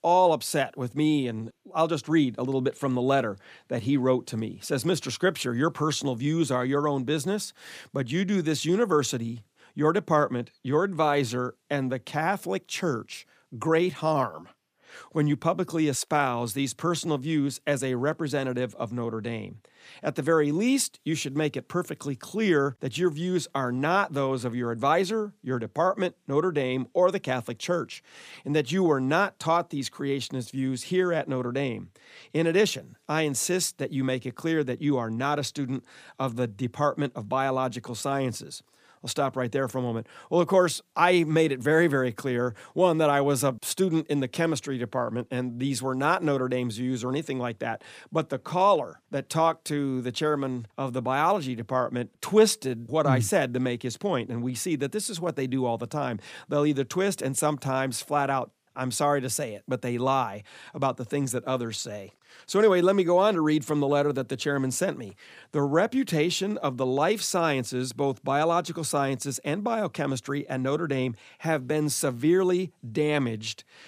all upset with me, and I'll just read a little bit from the letter that he wrote to me. It says, Mr. Scripture, your personal views are your own business, but you do this university, your department, your advisor, and the Catholic Church great harm. When you publicly espouse these personal views as a representative of Notre Dame, at the very least, you should make it perfectly clear that your views are not those of your advisor, your department, Notre Dame, or the Catholic Church, and that you were not taught these creationist views here at Notre Dame. In addition, I insist that you make it clear that you are not a student of the Department of Biological Sciences stop right there for a moment. Well of course, I made it very very clear one that I was a student in the chemistry department and these were not Notre Dame's views or anything like that. but the caller that talked to the chairman of the biology department twisted what mm-hmm. I said to make his point and we see that this is what they do all the time. They'll either twist and sometimes flat out, I'm sorry to say it, but they lie about the things that others say. So, anyway, let me go on to read from the letter that the chairman sent me. The reputation of the life sciences, both biological sciences and biochemistry, at Notre Dame, have been severely damaged